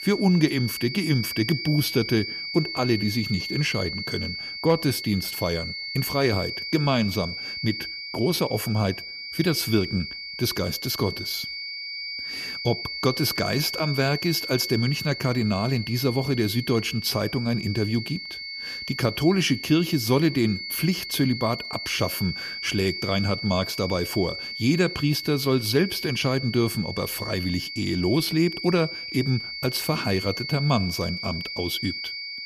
für Ungeimpfte, Geimpfte, Geboosterte und alle, die sich nicht entscheiden können. Gottesdienst feiern in Freiheit, gemeinsam, mit großer Offenheit für das Wirken des Geistes Gottes. Ob Gottes Geist am Werk ist, als der Münchner Kardinal in dieser Woche der Süddeutschen Zeitung ein Interview gibt? Die katholische Kirche solle den Pflichtzölibat abschaffen, schlägt Reinhard Marx dabei vor. Jeder Priester soll selbst entscheiden dürfen, ob er freiwillig ehelos lebt oder eben als verheirateter Mann sein Amt ausübt.